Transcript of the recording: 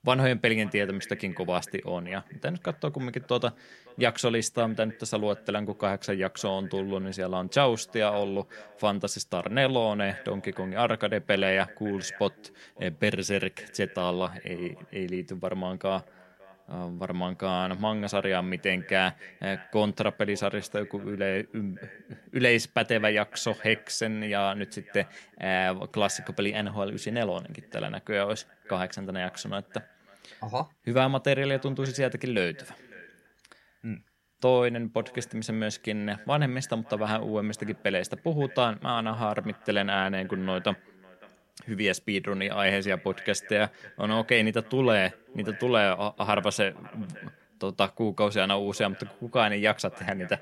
vanhojen pelien tietämystäkin kovasti on. Ja mitä nyt katsoo kumminkin tuota jaksolistaa, mitä nyt tässä luettelen, kun kahdeksan jaksoa on tullut, niin siellä on Joustia ollut, Fantasy Star 4, Donkey Kong Arcade-pelejä, Cool Spot, Berserk, Zetalla, ei, ei liity varmaankaan Varmaankaan manga-sarja on mitenkään kontrapelisarjasta joku yle- yleispätevä jakso Heksen. ja nyt sitten klassikopeli NHL 94 tällä näkyy olisi kahdeksantainen jaksona, että Aha. hyvää materiaalia tuntuisi sieltäkin löytyvä. Mm. Toinen podcast, missä myöskin vanhemmista, mutta vähän uudemmistakin peleistä puhutaan. Mä aina harmittelen ääneen, kun noita hyviä speedrunin aiheisia podcasteja on okei, okay, niitä tulee niitä tulee harva se tota, kuukausi aina uusia, mutta kun kukaan ei jaksa tehdä niitä